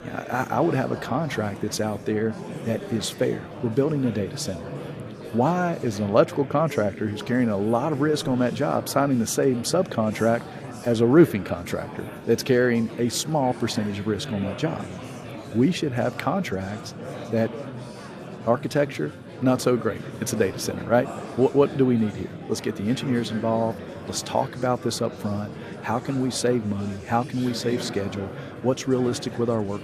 I would have a contract that's out there that is fair. We're building a data center. Why is an electrical contractor who's carrying a lot of risk on that job signing the same subcontract as a roofing contractor that's carrying a small percentage of risk on that job? Mm-hmm. We should have contracts that architecture, not so great. It's a data center, right? What, what do we need here? Let's get the engineers involved. Let's talk about this up front. How can we save money? How can we save schedule? What's realistic with our